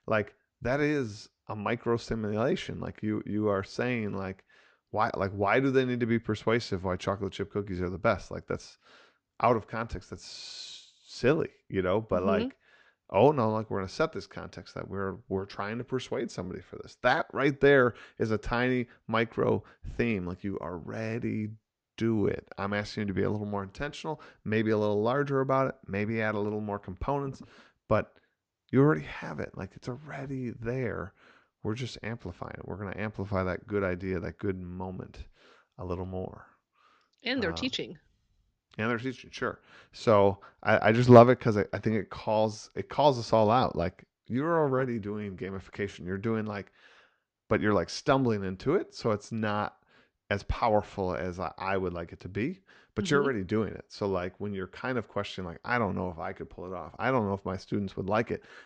like that is a micro simulation. like you you are saying like, why like, why do they need to be persuasive why chocolate chip cookies are the best? Like that's out of context. that's silly, you know, but mm-hmm. like. Oh no, like we're going to set this context that we're, we're trying to persuade somebody for this. That right there is a tiny micro theme. Like you already do it. I'm asking you to be a little more intentional, maybe a little larger about it, maybe add a little more components, but you already have it. Like it's already there. We're just amplifying it. We're going to amplify that good idea, that good moment a little more. And they're uh, teaching. And there's sure. So I, I just love it because I, I think it calls it calls us all out. Like you're already doing gamification. You're doing like but you're like stumbling into it. So it's not as powerful as I would like it to be, but mm-hmm. you're already doing it. So like when you're kind of questioning, like, I don't know if I could pull it off, I don't know if my students would like it,